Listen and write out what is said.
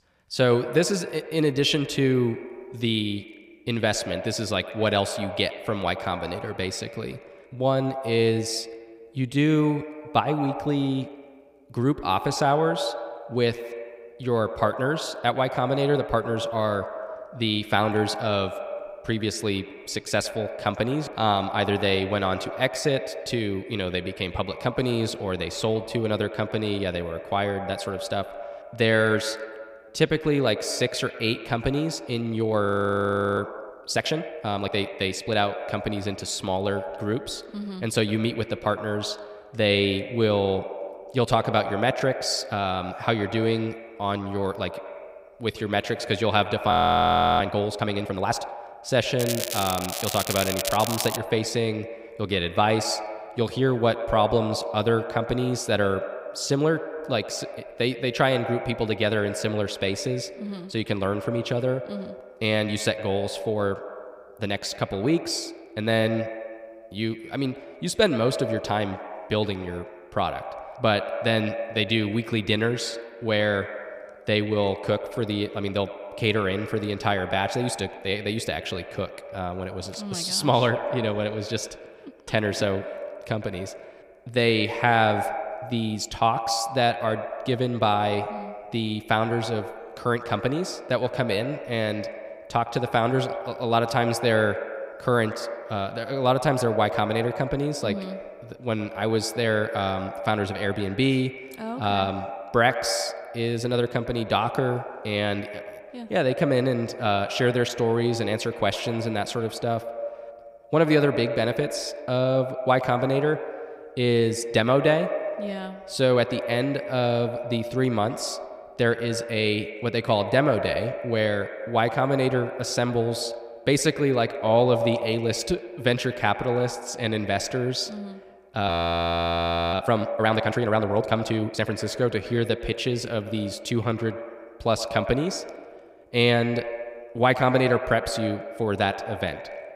So this is in addition to the investment this is like what else you get from y combinator basically one is you do bi-weekly group office hours with your partners at y combinator the partners are the founders of previously successful companies um, either they went on to exit to you know they became public companies or they sold to another company yeah they were acquired that sort of stuff there's typically like six or eight companies in your section um, like they they split out companies into smaller groups mm-hmm. and so you meet with the partners they will you'll talk about your metrics um, how you're doing on your like with your metrics because you'll have defined goals coming in from the last session um, you'll talk about any problems that you're facing you'll get advice you'll hear what problems other companies that are similar like they they try and group people together in similar spaces mm-hmm. so you can learn from each other mm-hmm. And you set goals for the next couple of weeks. And then you, I mean, you spend most of your time building your product, but then they do weekly dinners where they will cook for the, I mean, they'll cater in for the entire batch. They used to, they, they used to actually cook uh, when it was a, oh a smaller, you know, when it was just 10 or so companies. They have these talks that are given by mm. the founders of current companies that will come in and, talk to the founders a lot of times they're current uh, they're, a lot of times they're y combinator companies like mm-hmm. th- when i was there um, the founders of airbnb oh, okay. um, brex is another company docker and yeah, yeah they come in and uh, share their stories and answer questions and that sort of stuff one of the other big benefits of y combinator is demo day yeah so at the end of the three months there is a what they call a demo day where y combinator assembles basically like all of the a-list venture capitalists and investors mm-hmm. uh, from around the country and around the world come to san francisco to hear the pitches of these 200 plus companies and y combinator preps you for that event